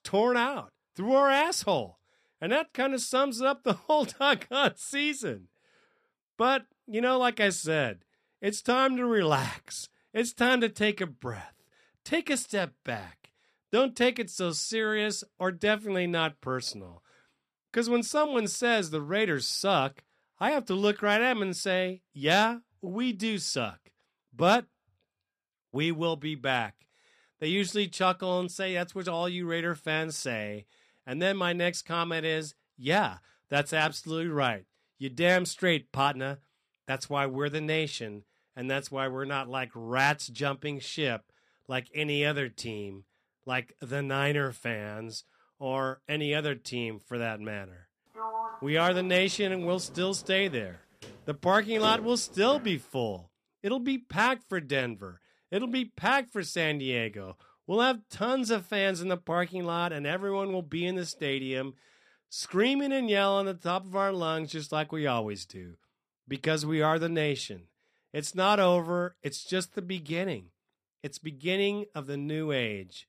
torn out through our asshole. And that kind of sums up the whole talk hot season. But, you know, like I said, it's time to relax. It's time to take a breath. Take a step back. Don't take it so serious or definitely not personal. Because when someone says the Raiders suck, I have to look right at them and say, yeah, we do suck. But we will be back. They usually chuckle and say, that's what all you Raider fans say. And then, my next comment is, "Yeah, that's absolutely right, you damn straight Patna. That's why we're the nation, and that's why we're not like rats jumping ship like any other team, like the Niner fans or any other team for that matter. We are the nation, and we'll still stay there. The parking lot will still be full. it'll be packed for Denver, it'll be packed for San Diego." we'll have tons of fans in the parking lot and everyone will be in the stadium screaming and yelling at the top of our lungs just like we always do because we are the nation. it's not over it's just the beginning it's beginning of the new age